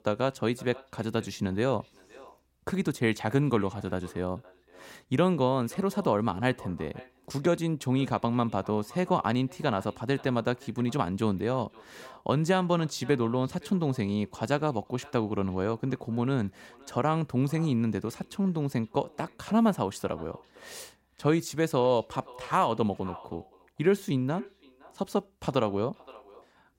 저희 집에 가져다 주시는데요. 크기도 제일 작은 걸로 가져다 주세요. 이런 건 새로 사도 얼마 안할 텐데... 구겨진 종이 가방만 봐도 새거 아닌 티가 나서 받을 때마다 기분이 좀안 좋은데요. 언제 한 번은 집에 놀러 온 사촌동생이 과자가 먹고 싶다고 그러는 거예요. 근데 고모는 저랑 동생이 있는데도 사촌동생 거딱 하나만 사오시더라고요. 저희 집에서 밥다 얻어 먹어 놓고, 이럴 수 있나? 섭섭하더라고요.